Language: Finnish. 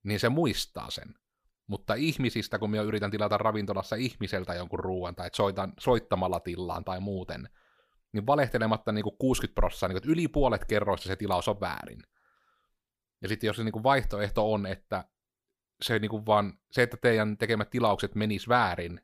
niin se muistaa sen. Mutta ihmisistä, kun minä yritän tilata ravintolassa ihmiseltä jonkun ruoan tai soittamalla tillaan tai muuten, niin valehtelematta niin kuin 60 prosenttia, niin kuin yli puolet kerroista se tilaus on väärin. Ja sitten jos se niinku vaihtoehto on, että se, niinku vaan, se, että teidän tekemät tilaukset menis väärin,